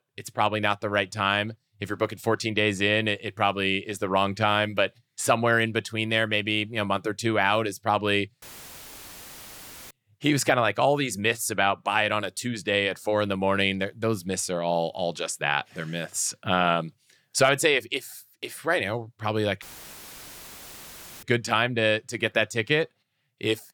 it's probably not the right time. If you're booking 14 days in, it, it probably is the wrong time. But somewhere in between there, maybe you know, a month or two out is probably He was kind of like all these myths about buy it on a Tuesday at four in the morning. Those myths are all all just that they're myths. Um, so I would say if if if right now we're probably like a couple good time to, to get that ticket if